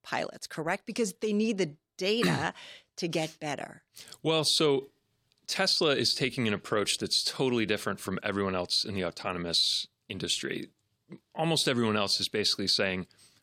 correct? Because they need the data to get better. Well, so Tesla is taking an approach that's totally different from everyone else in the autonomous industry. Almost everyone else is basically saying